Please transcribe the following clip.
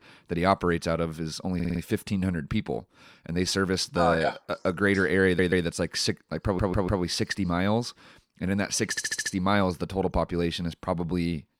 that he operates out of is only 1500 people and they service the oh, yeah. a, a greater area that's like six, like probably 60 miles and in that sixty miles, the total population is probably